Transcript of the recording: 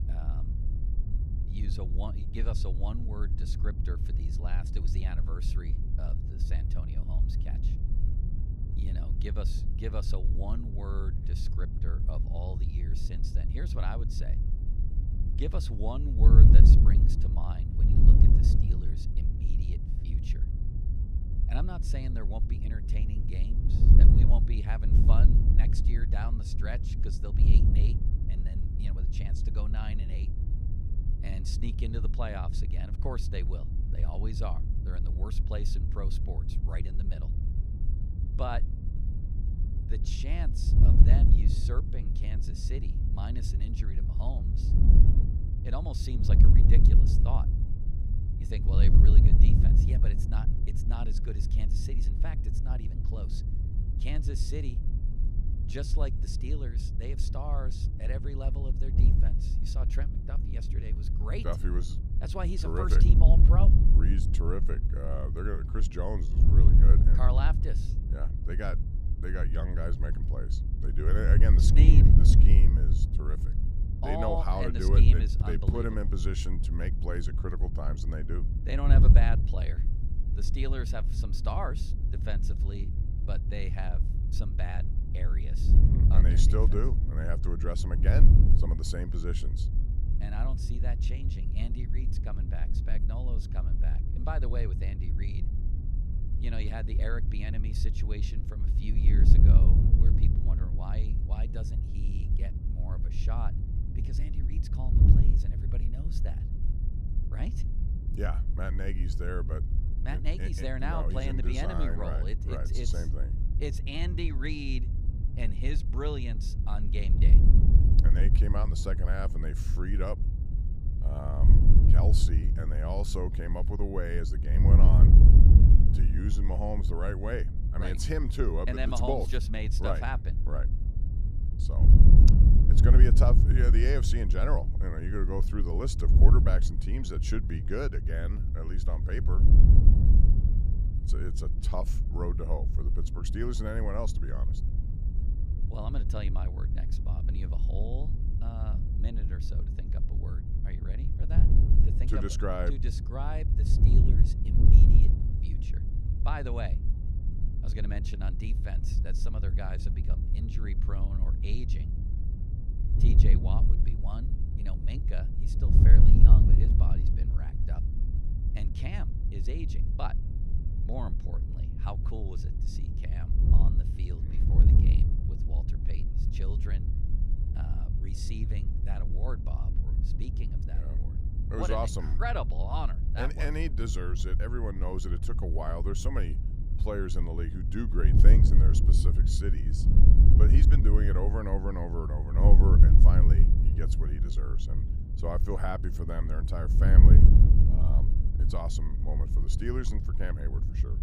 um, use a one, give us a one word descriptor for these last it was the anniversary of the San Antonio Holmes catch you know give us give us a one word descriptor of all the years since then here's what I would say Give us one word that springs to mind when you look at the Steelers' immediate future. And I'm not saying there won't be entertaining games, that we won't be having fun next year down the stretch cuz they'll be 8 and 8 and then you know with a chance to go 9 and 8 and sneak into the playoffs again. Of course they will. They always are. They're in the worst place in pro sports, right in the middle. But the chance of them usurping Kansas City minus an injury to Mahomes It almost seems like a ridiculous thought. You think, well, they have a really good defense, yeah, but it's not—it's not as good as Kansas City's. In fact, it's not even close. Kansas City, just like the Steelers, they have stars at every level of their defense. You saw Trent McDuffie yesterday was great. McDuffie was—that's why he's a first-team All-Pro. Rees, terrific. Uh, They're Chris Jones is really good. Carl Aftis. Yeah, they got they got young guys making plays. They do, and again, the scheme—the scheme is terrific. All they know how to do it. They, they put him in position to make plays at critical times, and they do. They don't have a bad player. The Steelers have some stars defensively, but they have some bad areas, mm-hmm. and they still defense. do. And they have to address them again. Some of the same positions, and I don't see that changing. Andy Reid's coming back. Spagnolo's coming back. And by the way, with Andy Reid, you know you had the Eric Bieniemy situation from a few years ago, where people wondering why why doesn't he get more of a shot. Because Andy Reid's calling the plays and everybody knows that. Right? Yeah. Matt Nagy's there, but. Matt Nagy's in, there now you know, playing the design, enemy role. Right, it, it, right. It's, it's the same it's, thing. It's Andy Reed and his brilliance on game day. And they came out in the second half and they freed up um, Kelsey and they also came up with a way as the game went on to use Mahomes the right way. I right. mean, it's him too. And, and then it's Mahomes both. just made stuff right. happen. Right. So it's going to be a tough yeah you know, the afc in general you know you're going to go through the list of quarterbacks and teams that should be good again at least on paper it's a, it's a tough road to hoe for the pittsburgh steelers and anyone else to be honest well i'm going to tell you my word next bob and you have a whole uh minute or so to think up a word are you ready for that to think to, describe, a, to describe the steelers immediate future by the way i was going to mention on defense that some of their guys have become injury prone or aging TJ Watt would be one, you know. Minka, he's still fairly young, but his body's been racked up. And Cam is aging, but more importantly, how cool was it to see Cam on the field mm. before the game with Walter Payton's children uh, receiving that award, Bob? Or speaking of that yeah. award, what it was an awesome, incredible honor. That and one. and he deserves it. Everyone knows that it. it took a while. There's so many players in the league who do great things in their specific cities but he's been doing it over and, over and over and over and over and over and finally he gets what he deserves and so i feel happy for them their entire family um, it's awesome moment for the steelers and for cam hayward for sure